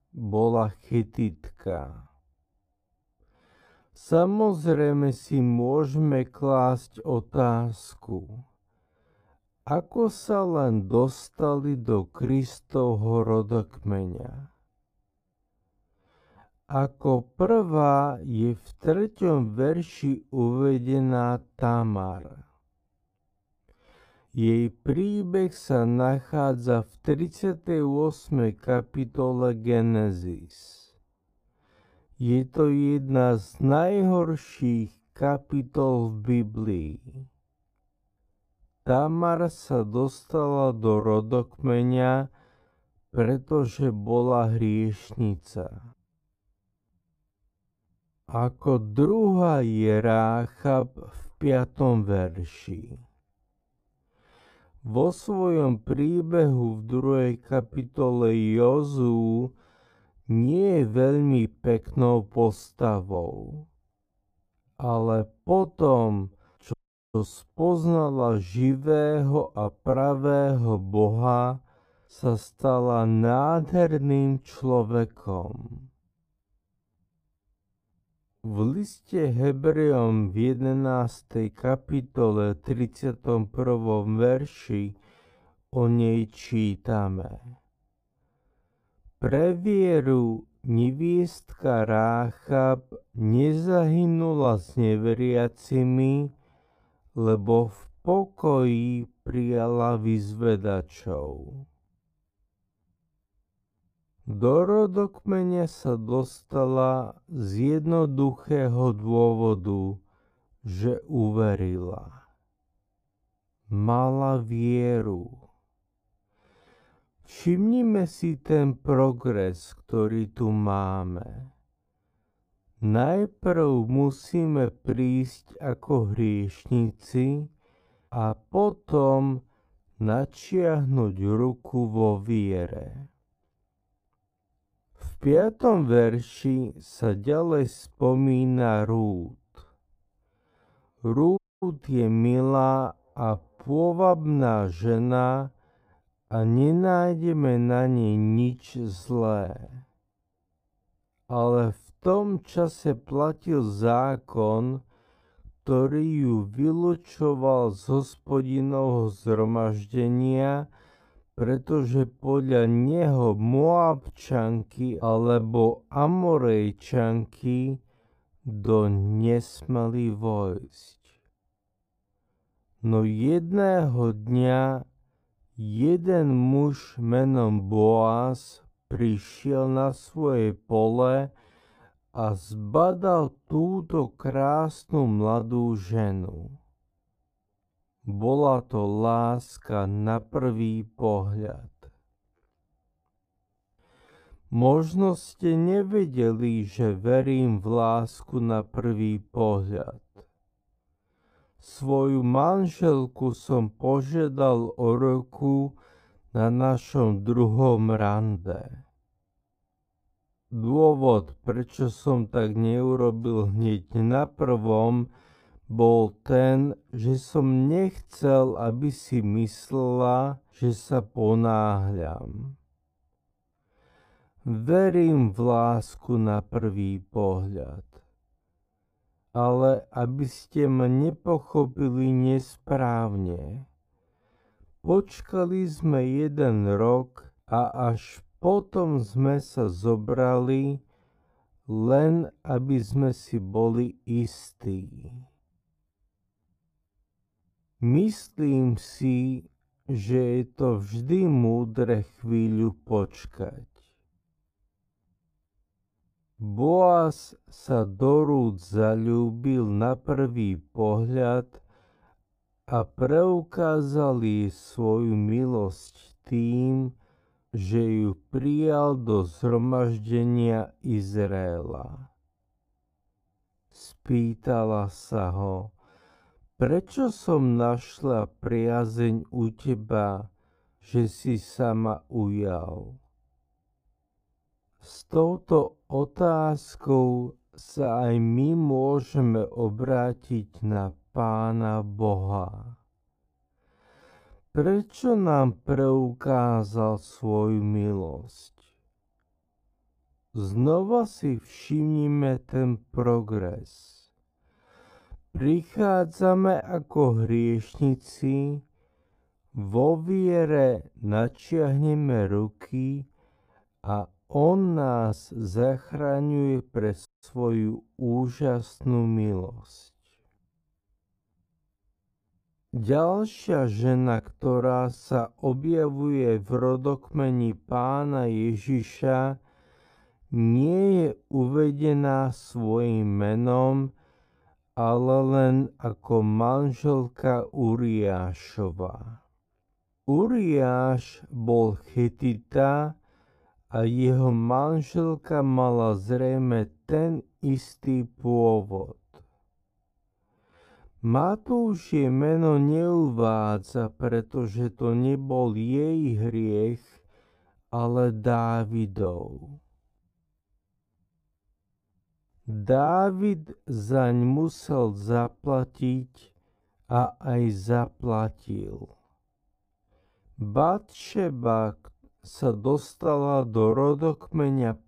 bola chytitka. Samozrejme si môžeme klásť otázku, ako sa len dostali do Kristovho rodokmeňa. Ako prvá je v 3. verši uvedená Tamar. Jej príbeh sa nachádza v 38. kapitole Genesis. Je to jedna z najhorších kapitol v Biblii. Tamar sa dostala do rodokmeňa, pretože bola hriešnica. Ako druhá je Ráchab v 5. verši. Vo svojom príbehu v 2. kapitole Jozú nie je veľmi peknou postavou. Ale potom, čo spoznala živého a pravého Boha, sa stala nádherným človekom. V liste Hebrejom v 11. kapitole 31. verši o nej čítame. Pre vieru neviestka Ráchab nezahynula s neveriacimi, lebo v pokoji prijala vyzvedačov. Do rodokmenia sa dostala z jednoduchého dôvodu, že uverila. Mala vieru. Všimnime si ten progres, ktorý tu máme. Najprv musíme prísť ako hriešnici a potom načiahnuť ruku vo viere. V piatom verši sa ďalej spomína Rút. Rút je milá a pôvabná žena a nenájdeme na nej nič zlé. Ale v tom čase platil zákon, ktorý ju vylučoval z hospodinovho zhromaždenia, pretože podľa neho Moabčanky alebo Amorejčanky do nesmeli vojsť. No jedného dňa jeden muž menom Boaz prišiel na svoje pole a zbadal túto krásnu mladú ženu. Bola to láska na prvý pohľad. Možno ste nevedeli, že verím v lásku na prvý pohľad. Svoju manželku som požiadal o roku na našom druhom rande. Dôvod, prečo som tak neurobil hneď na prvom, bol ten, že som nechcel, aby si myslela, že sa ponáhľam. Verím v lásku na prvý pohľad. Ale aby ste ma nepochopili nesprávne, počkali sme jeden rok a až potom sme sa zobrali, len aby sme si boli istí. Myslím si, že je to vždy múdre chvíľu počkať. Boaz sa Dorúd zalúbil na prvý pohľad a preukázal jej svoju milosť tým, že ju prijal do zromaždenia Izraela. Spýtala sa ho, prečo som našla priazeň u teba, že si sama ujal. S touto otázkou sa aj my môžeme obrátiť na pána Boha. Prečo nám preukázal svoju milosť? Znova si všimnime ten progres. Prichádzame ako hriešnici, vo viere načiahneme ruky a on nás zachraňuje pre svoju úžasnú milosť. Ďalšia žena, ktorá sa objavuje v rodokmeni pána Ježiša, nie je uvedená svojim menom, ale len ako manželka Uriášova. Uriáš bol chytita a jeho manželka mala zrejme ten istý pôvod. Matúš je meno neuvádza, pretože to nebol jej hriech, ale Dávidov. Dávid zaň musel zaplatiť a aj zaplatil. Batšeba sa dostala do rodokmenia